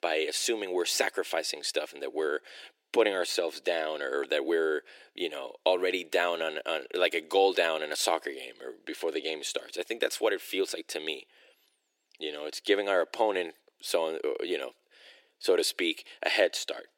by assuming we're sacrificing stuff and that we're putting ourselves down or that we're you know already down on, on like a goal down in a soccer game or before the game starts i think that's what it feels like to me you know it's giving our opponent so you know so to speak a head start